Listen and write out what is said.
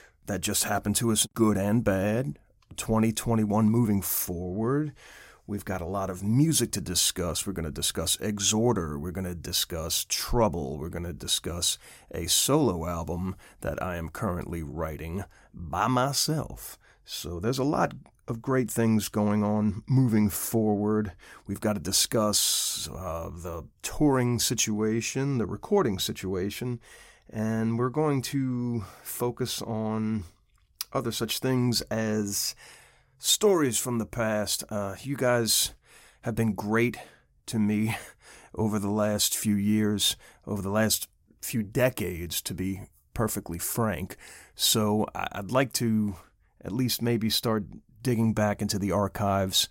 that just happened to us good and bad 2021 moving forward We've got a lot of music to discuss. We're going to discuss Exhorter. We're going to discuss Trouble. We're going to discuss a solo album that I am currently writing by myself. So there's a lot of great things going on moving forward. We've got to discuss uh, the touring situation, the recording situation, and we're going to focus on other such things as. Stories from the past. Uh, you guys have been great to me over the last few years, over the last few decades, to be perfectly frank. So I'd like to at least maybe start digging back into the archives